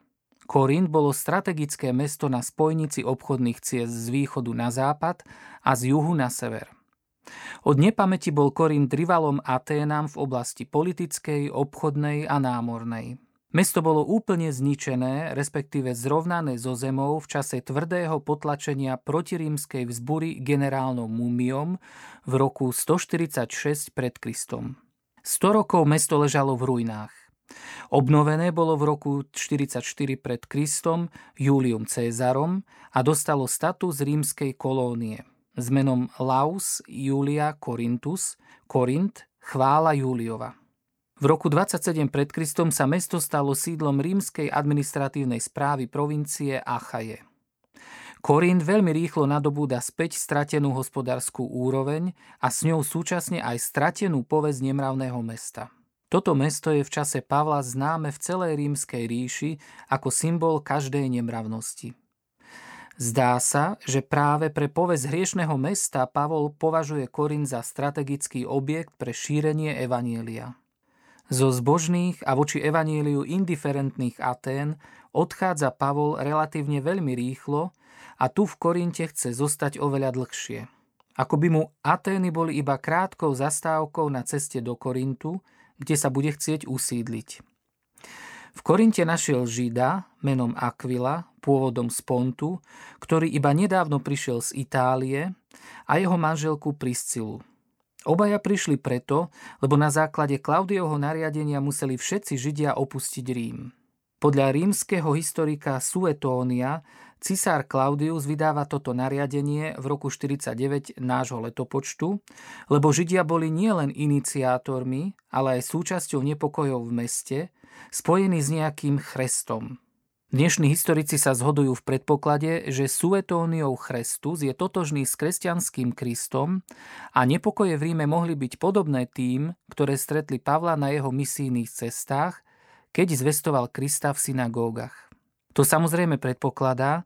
Korint bolo strategické mesto na spojnici obchodných ciest z východu na západ a z juhu na sever. Od nepamäti bol Korint rivalom Aténam v oblasti politickej, obchodnej a námornej. Mesto bolo úplne zničené, respektíve zrovnané so zemou v čase tvrdého potlačenia protirímskej vzbury generálnom Mumiom v roku 146 pred Kristom. 100 rokov mesto ležalo v ruinách. Obnovené bolo v roku 44 pred Kristom Júliom Cézarom a dostalo status rímskej kolónie s menom Laus Julia Corinthus, Korint, chvála Júliova. V roku 27 pred Kristom sa mesto stalo sídlom rímskej administratívnej správy provincie Achaje. Korint veľmi rýchlo nadobúda späť stratenú hospodárskú úroveň a s ňou súčasne aj stratenú povesť nemravného mesta. Toto mesto je v čase Pavla známe v celej rímskej ríši ako symbol každej nemravnosti. Zdá sa, že práve pre povesť hriešného mesta Pavol považuje Korint za strategický objekt pre šírenie Evanielia. Zo zbožných a voči evaníliu indiferentných Atén odchádza Pavol relatívne veľmi rýchlo a tu v Korinte chce zostať oveľa dlhšie. Ako by mu Atény boli iba krátkou zastávkou na ceste do Korintu, kde sa bude chcieť usídliť. V Korinte našiel Žida menom Aquila, pôvodom z Pontu, ktorý iba nedávno prišiel z Itálie a jeho manželku Priscilu, Obaja prišli preto, lebo na základe Klaudiovho nariadenia museli všetci Židia opustiť Rím. Podľa rímskeho historika Suetónia, Cisár Klaudius vydáva toto nariadenie v roku 49 nášho letopočtu, lebo Židia boli nielen iniciátormi, ale aj súčasťou nepokojov v meste, spojení s nejakým chrestom, Dnešní historici sa zhodujú v predpoklade, že Suetóniou Chrestus je totožný s kresťanským Kristom a nepokoje v Ríme mohli byť podobné tým, ktoré stretli Pavla na jeho misijných cestách, keď zvestoval Krista v synagógach. To samozrejme predpokladá,